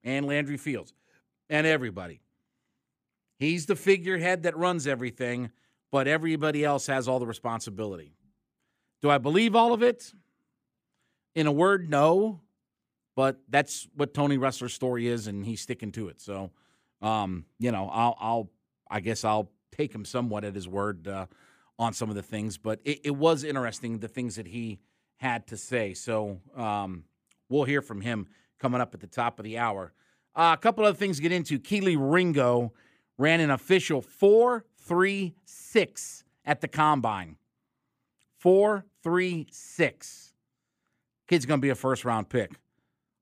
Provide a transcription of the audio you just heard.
and Landry Fields and everybody. He's the figurehead that runs everything, but everybody else has all the responsibility. Do I believe all of it? in a word no but that's what tony wrestler's story is and he's sticking to it so um, you know I'll, I'll, i guess i'll take him somewhat at his word uh, on some of the things but it, it was interesting the things that he had to say so um, we'll hear from him coming up at the top of the hour uh, a couple other things to get into keeley ringo ran an official 436 at the combine 436 Kid's gonna be a first-round pick.